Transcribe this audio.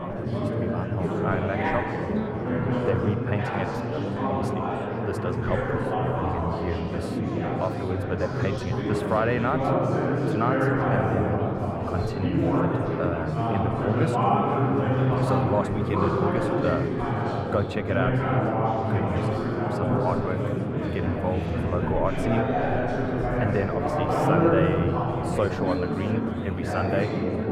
which was it used to be behind the old Iron Lack shop mm. they're repainting it uh, obviously this doesn't help because you're only going to be hearing this afterwards but they're painting it this Friday night tonight and then continuing with it uh, the end of August. So the last weekend in August uh, go check it out good music, some artwork. Get involved with the local art scene, and then obviously Sunday social on the green every Sunday,